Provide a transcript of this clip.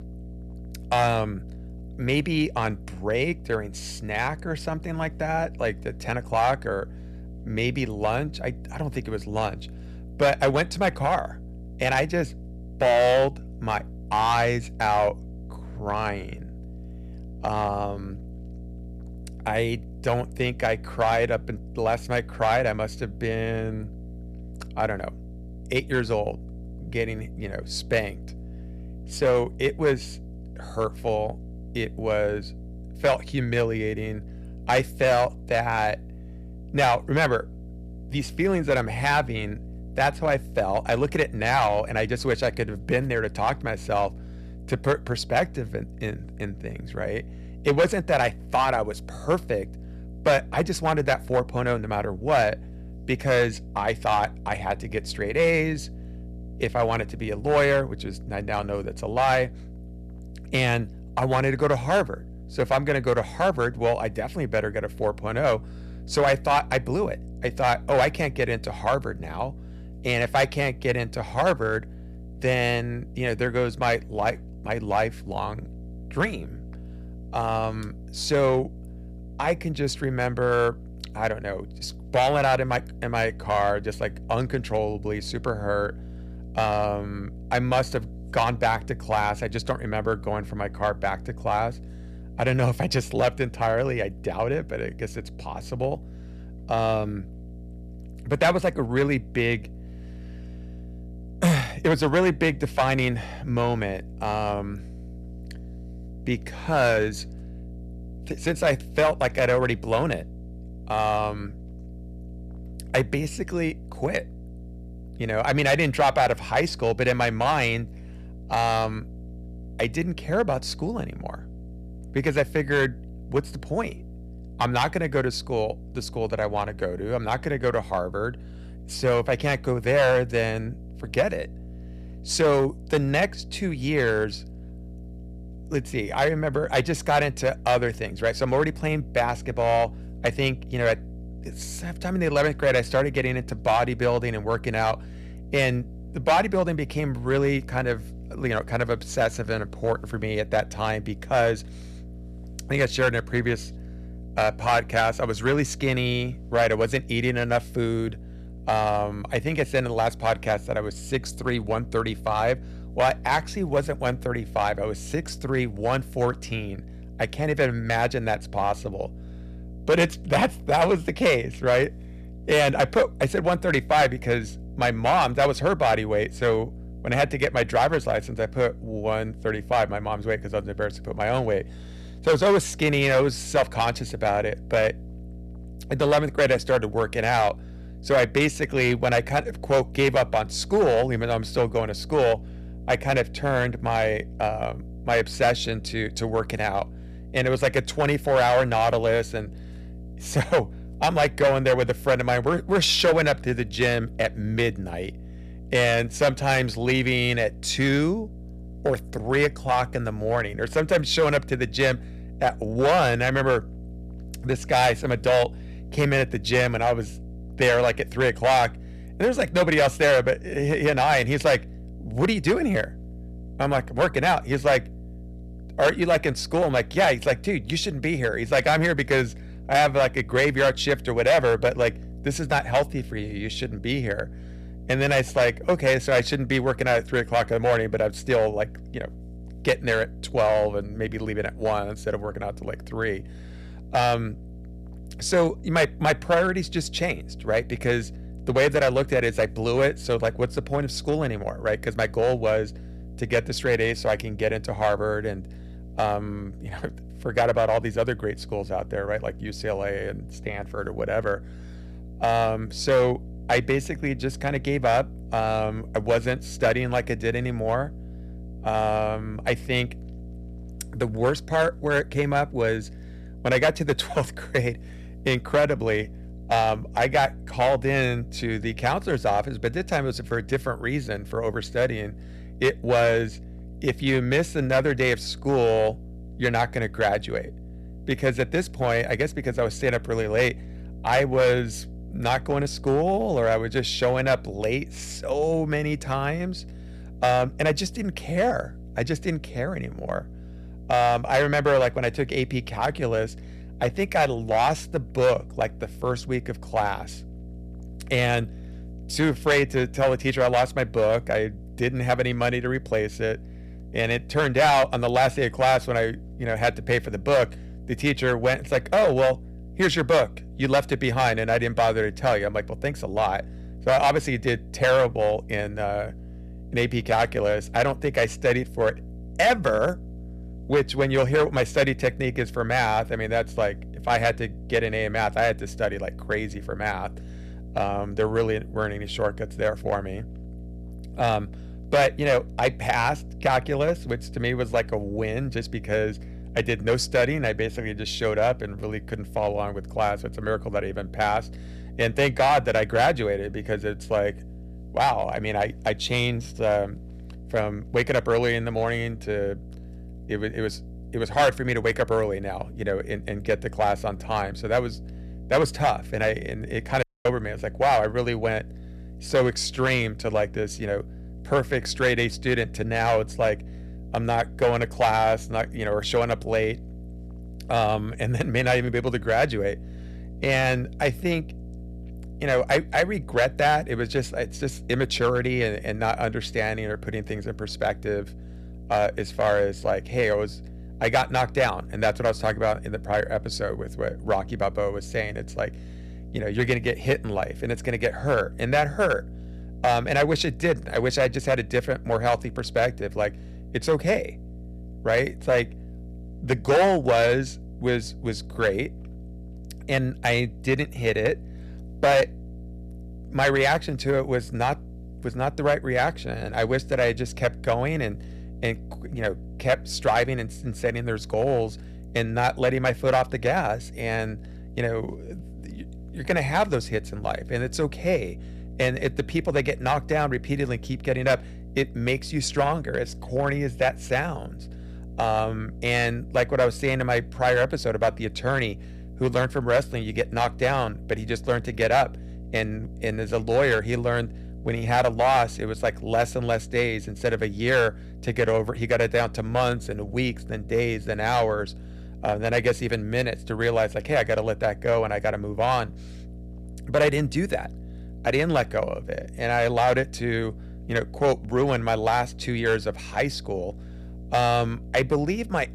um maybe on break during snack or something like that, like the 10 o'clock or maybe lunch. I I don't think it was lunch. But I went to my car and I just bawled my eyes out, crying. Um, I don't think I cried up in the last time I Cried I must have been, I don't know, eight years old, getting you know spanked. So it was hurtful. It was felt humiliating. I felt that. Now remember, these feelings that I'm having. That's how I felt. I look at it now and I just wish I could have been there to talk to myself to put perspective in, in, in things, right? It wasn't that I thought I was perfect, but I just wanted that 4.0 no matter what because I thought I had to get straight A's if I wanted to be a lawyer, which is I now know that's a lie. And I wanted to go to Harvard. So if I'm going to go to Harvard, well, I definitely better get a 4.0. So I thought I blew it. I thought, oh, I can't get into Harvard now and if i can't get into harvard then you know there goes my life my lifelong dream um so i can just remember i don't know just bawling out in my in my car just like uncontrollably super hurt um i must have gone back to class i just don't remember going from my car back to class i don't know if i just left entirely i doubt it but i guess it's possible um but that was like a really big it was a really big defining moment um, because th- since i felt like i'd already blown it um, i basically quit you know i mean i didn't drop out of high school but in my mind um, i didn't care about school anymore because i figured what's the point i'm not going to go to school the school that i want to go to i'm not going to go to harvard so if i can't go there then forget it. So the next two years, let's see, I remember I just got into other things, right? So I'm already playing basketball. I think, you know, at the time in the 11th grade, I started getting into bodybuilding and working out. And the bodybuilding became really kind of, you know, kind of obsessive and important for me at that time, because I think I shared in a previous uh, podcast, I was really skinny, right? I wasn't eating enough food. Um, I think I said in the last podcast that I was 6'3", 135. Well, I actually wasn't 135. I was 6'3", 114. I can't even imagine that's possible. But it's that's that was the case, right? And I, put, I said 135 because my mom, that was her body weight. So when I had to get my driver's license, I put 135, my mom's weight, because I was embarrassed to put my own weight. So I was always skinny and I was self-conscious about it. But in the 11th grade, I started working out. So I basically, when I kind of quote, gave up on school, even though I'm still going to school, I kind of turned my um, my obsession to to working out. And it was like a 24-hour Nautilus. And so I'm like going there with a friend of mine. We're, we're showing up to the gym at midnight and sometimes leaving at two or three o'clock in the morning, or sometimes showing up to the gym at one. I remember this guy, some adult, came in at the gym and I was. There, like at three o'clock, and there's like nobody else there but he and I. And he's like, "What are you doing here?" I'm like, I'm "Working out." He's like, "Aren't you like in school?" I'm like, "Yeah." He's like, "Dude, you shouldn't be here." He's like, "I'm here because I have like a graveyard shift or whatever." But like, this is not healthy for you. You shouldn't be here. And then it's like, okay, so I shouldn't be working out at three o'clock in the morning, but I'm still like, you know, getting there at twelve and maybe leaving at one instead of working out to like three. um so, my my priorities just changed, right? Because the way that I looked at it is I blew it. So, like, what's the point of school anymore, right? Because my goal was to get the straight A so I can get into Harvard and, um, you know, forgot about all these other great schools out there, right? Like UCLA and Stanford or whatever. Um, so, I basically just kind of gave up. Um, I wasn't studying like I did anymore. Um, I think the worst part where it came up was when I got to the 12th grade incredibly um, i got called in to the counselor's office but at this time it was for a different reason for overstudying it was if you miss another day of school you're not going to graduate because at this point i guess because i was staying up really late i was not going to school or i was just showing up late so many times um, and i just didn't care i just didn't care anymore um, i remember like when i took ap calculus I think i lost the book like the first week of class and too afraid to tell the teacher I lost my book. I didn't have any money to replace it. And it turned out on the last day of class when I you know had to pay for the book, the teacher went It's like, oh, well, here's your book. You left it behind and I didn't bother to tell you. I'm like, well, thanks a lot. So I obviously did terrible in uh, in AP calculus. I don't think I studied for it ever. Which, when you'll hear what my study technique is for math, I mean, that's like if I had to get an A in math, I had to study like crazy for math. Um, there really weren't any shortcuts there for me. Um, But, you know, I passed calculus, which to me was like a win just because I did no studying. I basically just showed up and really couldn't follow along with class. So it's a miracle that I even passed. And thank God that I graduated because it's like, wow. I mean, I, I changed um, from waking up early in the morning to. It was, it was it was hard for me to wake up early now, you know, and, and get the class on time. So that was, that was tough. And, I, and it kind sobered me. I was like, wow, I really went so extreme to like this, you know, perfect straight A student to now it's like I'm not going to class, not, you know, or showing up late, um, and then may not even be able to graduate. And I think, you know, I, I regret that. It was just it's just immaturity and, and not understanding or putting things in perspective. Uh, as far as like hey i was i got knocked down and that's what i was talking about in the prior episode with what rocky babo was saying it's like you know you're gonna get hit in life and it's gonna get hurt and that hurt um and i wish it didn't i wish i just had a different more healthy perspective like it's okay right it's like the goal was was was great and i didn't hit it but my reaction to it was not was not the right reaction and i wish that i had just kept going and and you know, kept striving and, and setting those goals, and not letting my foot off the gas. And you know, you're gonna have those hits in life, and it's okay. And if the people that get knocked down repeatedly keep getting up, it makes you stronger. As corny as that sounds, um, and like what I was saying in my prior episode about the attorney who learned from wrestling, you get knocked down, but he just learned to get up. And and as a lawyer, he learned. When he had a loss, it was like less and less days instead of a year to get over. He got it down to months and weeks, then days, then hours, uh, and then I guess even minutes to realize like, "Hey, I got to let that go and I got to move on." But I didn't do that. I didn't let go of it, and I allowed it to, you know, quote, ruin my last two years of high school. Um, I believe my